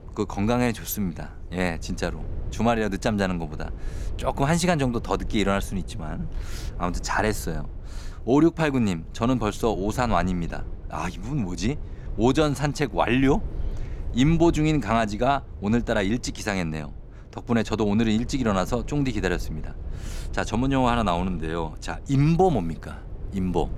그 건강에 좋습니다. 예, 진짜로. 주말에 늦잠 자는 것보다 조금 1 시간 정도 더 늦게 일어날 수는 있지만, 아무튼 잘했어요. 5 6 8구님 저는 벌써 오산 완입니다. 아 이분 뭐지? 오전 산책 완료? 임보 중인 강아지가 오늘따라 일찍 기상했네요. 덕분에 저도 오늘은 일찍 일어나서 쫑디 기다렸습니다. 자 전문 용어 하나 나오는데요. 자 임보 뭡니까? 임보